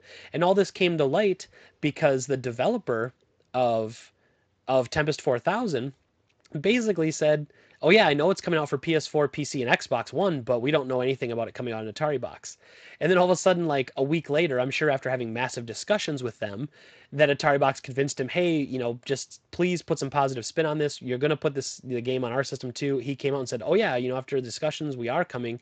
And all this came to light because the developer of of tempest 4000 basically said oh yeah i know it's coming out for ps4 pc and xbox one but we don't know anything about it coming out on atari box and then all of a sudden like a week later i'm sure after having massive discussions with them that atari box convinced him hey you know just please put some positive spin on this you're gonna put this the game on our system too he came out and said oh yeah you know after the discussions we are coming